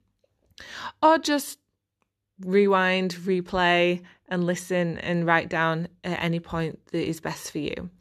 Or just rewind, replay, and listen and write down at any point that is best for you.